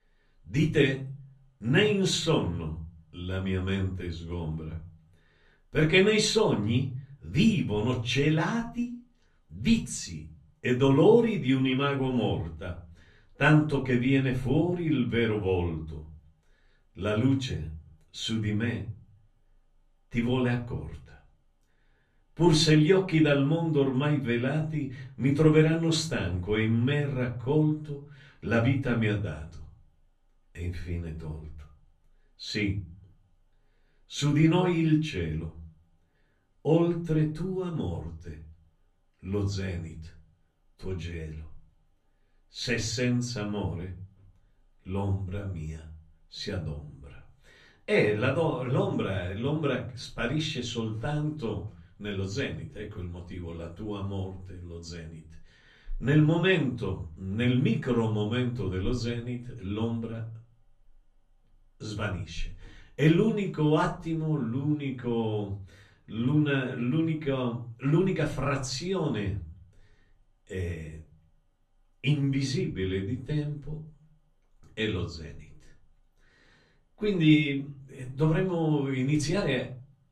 di te ne in sonno la mia mente sgombra, perché nei sogni vivono celati vizi e dolori di un imago morta, tanto che viene fuori il vero volto. La luce su di me ti vuole accorta. Pur se gli occhi dal mondo ormai velati mi troveranno stanco, e in me raccolto, la vita mi ha dato, e infine tolto. Sì, su di noi il cielo, oltre tua morte, lo zenit, tuo gelo. Se senza amore, l'ombra mia si adombra. Eh, E l'ombra, l'ombra sparisce soltanto nello zenith ecco il motivo la tua morte lo zenith nel momento nel micro momento dello zenith l'ombra svanisce è l'unico attimo l'unico l'unica l'unica l'unica frazione eh, invisibile di tempo è lo zenith quindi dovremmo iniziare a